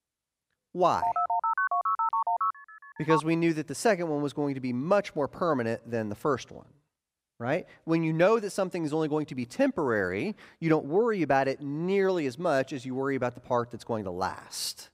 why because we knew that the second one was going to be much more permanent than the first one right when you know that something is only going to be temporary you don't worry about it nearly as much as you worry about the part that's going to last